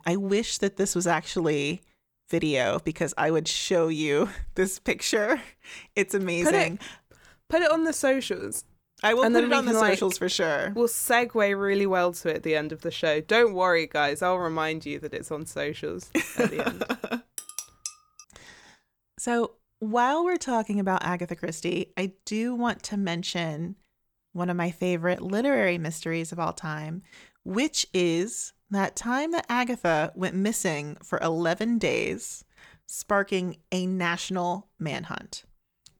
I wish that this was actually video because I would show you this picture. It's amazing. Put it, put it on the socials. I will and put it on the like, socials for sure. We'll segue really well to it at the end of the show. Don't worry, guys. I'll remind you that it's on socials at the end. so, while we're talking about Agatha Christie, I do want to mention one of my favorite literary mysteries of all time, which is that time that Agatha went missing for 11 days, sparking a national manhunt.